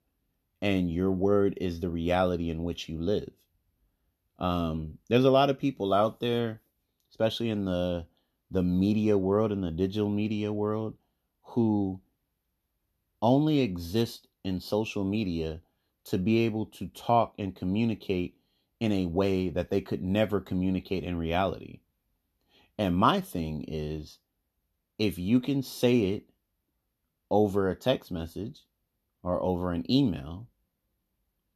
and your word is the reality in which you live. Um, there's a lot of people out there, especially in the the media world and the digital media world who only exist in social media to be able to talk and communicate in a way that they could never communicate in reality. And my thing is if you can say it over a text message or over an email